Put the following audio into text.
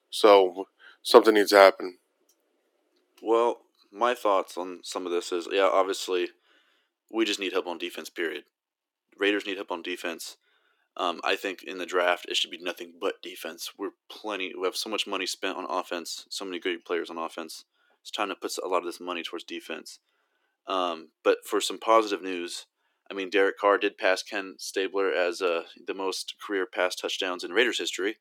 So something yeah. needs to happen. Well, my thoughts on some of this is, yeah, obviously we just need help on defense period. Raiders need help on defense. Um, I think in the draft, it should be nothing but defense. We're plenty. We have so much money spent on offense. So many great players on offense. It's time to put a lot of this money towards defense. Um, but for some positive news, I mean, Derek Carr did pass Ken Stabler as uh, the most career pass touchdowns in Raiders history,